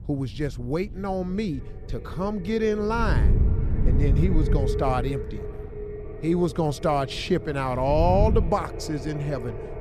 who was just waiting on me to come get in line, and then he was going to start emptying he was going to start shipping out all the boxes in heaven